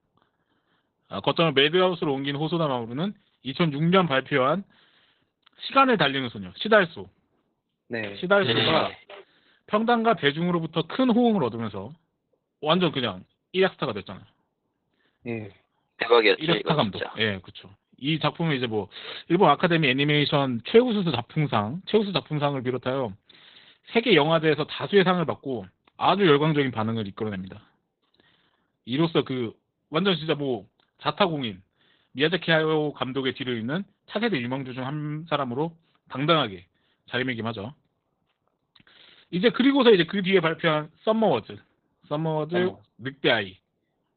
아, 거점은 매드하우스로 옮긴 호소다 마무루는 2006년 발표한 시간을 달리는 소녀 시달소, 네. 시달소가 네. 평단과 대중으로부터 큰 호응을 얻으면서 완전 그냥. 일약스타가 됐잖아요. 네. 대박이었죠, 일약스타 예, 대박이었죠. 그렇죠. 일스타 감독. 예, 그렇이 작품은 이제 뭐 일본 아카데미 애니메이션 최우수 작품상, 최우수 작품상을 비롯하여 세계 영화제에서 다수의 상을 받고 아주 열광적인 반응을 이끌어냅니다. 이로써 그 완전 진짜 뭐 자타공인 미야자키 하요 감독의 뒤를 잇는 차세대 유망주 중한 사람으로 당당하게 자리매김하죠. 이제 그리고서 이제 그 뒤에 발표한 썸머워즈. 썸머즈 썸먹었어. 늑대 아이